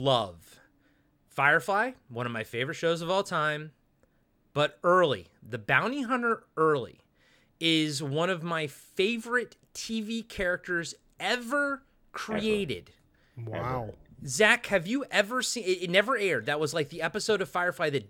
love firefly one of my favorite shows of all time but early the bounty hunter early is one of my favorite tv characters ever created ever. wow ever. zach have you ever seen it never aired that was like the episode of firefly that